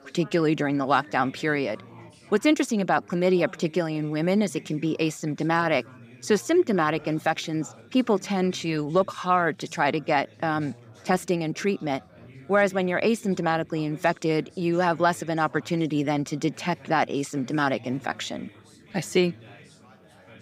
particularly during the lockdown period. What's interesting about chlamydia, particularly in women, is it can be asymptomatic. So, symptomatic infections, people tend to look hard to try to get um, testing and treatment. Whereas when you're asymptomatically infected, you have less of an opportunity then to detect that asymptomatic infection. I see.